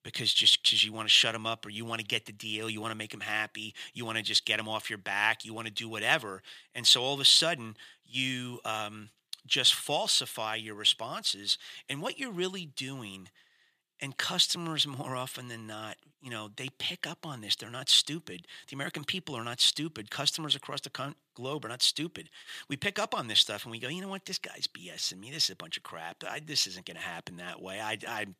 Because because you want to shut them up, or you want to get the deal, you want to make them happy, you want to just get them off your back, you want to do whatever. And so all of a sudden, you um, just falsify your responses, and what you're really doing and customers, more often than not, you know, they pick up on this. They're not stupid. The American people are not stupid. Customers across the con- globe are not stupid. We pick up on this stuff, and we go, you know what? This guy's BSing me. This is a bunch of crap. I, this isn't going to happen that way. I, I'm